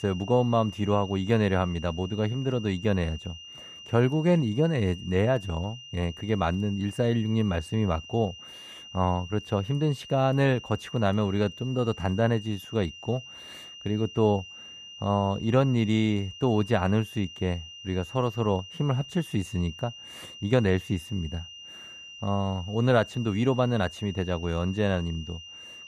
무거운 마음 뒤로 하고 이겨내려 합니다. 모두가 힘들어도 이겨내야죠. 결국엔 이겨내야죠. 예, 그게 맞는 1416님 말씀이 맞고, 어, 그렇죠. 힘든 시간을 거치고 나면 우리가 좀더더 단단해질 수가 있고, 그리고 또, 어, 이런 일이 또 오지 않을 수 있게 우리가 서로서로 힘을 합칠 수 있으니까 이겨낼 수 있습니다. 어, 오늘 아침도 위로받는 아침이 되자고요. 언제나 님도.